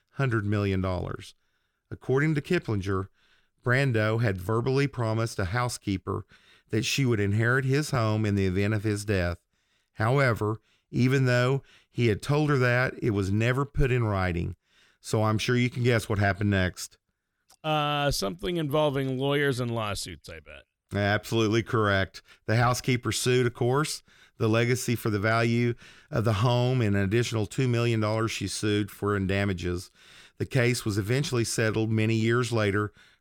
hundred million dollars. According to Kiplinger, Brando had verbally promised a housekeeper that she would inherit his home in the event of his death. However, even though he had told her that, it was never put in writing. So I'm sure you can guess what happened next. Uh something involving lawyers and lawsuits, I bet. Absolutely correct. The housekeeper sued of course, the legacy for the value of the home and an additional $2 million she sued for in damages. The case was eventually settled many years later.